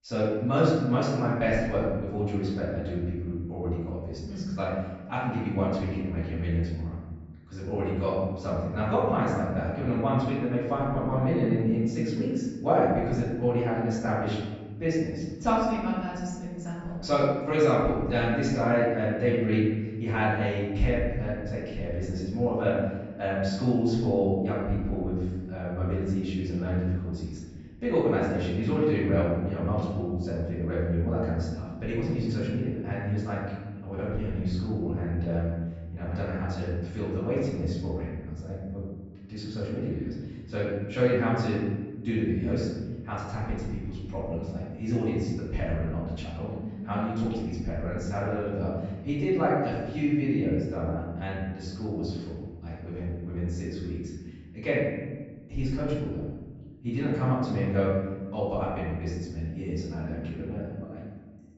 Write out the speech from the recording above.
So most most of my best work, with all due respect, I do with people who've already got a business. Mm. Cause like I can give you one tweak, it can make you a million tomorrow. Because they've already got something, and I've got clients like that. I've given them one tweak; they made five point one million in, in six weeks. Why? Because they've already had an established business. Talk to me about that specific example. So, for example, um, this guy, um, David Reed, he had a care uh, say care business. It's more of a um, schools for young people with um, mobility issues and learning difficulties. Big organization. He's already doing real, you know, multiple seven figure revenue, all that kind of stuff. But he wasn't using social media, and he was like, we're we opening a new school, and. Um, you know i don't know how to fill the waiting list for it i was like well do some social media videos so showed him how to do the videos how to tap into people's problems like his audience is the parent not the child mm-hmm. how do you talk to these parents how da, da, da, da. he did like a few videos Donna, and the school was full like within within 6 weeks again he's coachable though he didn't come up to me and go oh but i've been in business many years and i don't get like